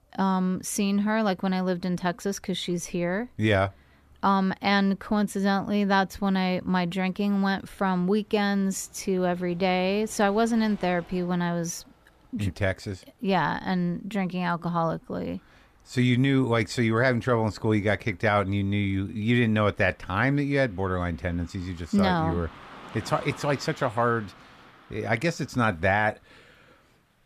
um, seen her. Like when I lived in Texas, because she's here. Yeah. Um, and coincidentally, that's when I my drinking went from weekends to every day. So I wasn't in therapy when I was in dr- Texas. Yeah, and drinking alcoholically. So you knew, like, so you were having trouble in school. You got kicked out, and you knew you you didn't know at that time that you had borderline tendencies. You just thought no. you were. It's hard. It's like such a hard. I guess it's not that